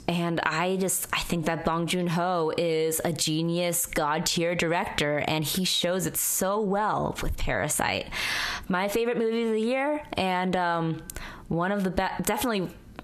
and I just I think that Bong Joon Ho is a genius god tier director, and he shows it so well with Parasite. My favorite movie of the year, and um, one of the be- definitely